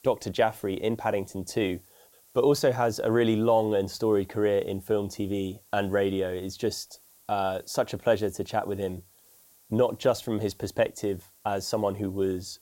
Dr Jaffrey in Paddington Two. But also has a really long and storied career in film, TV, and radio. It's just uh, such a pleasure to chat with him, not just from his perspective as someone who was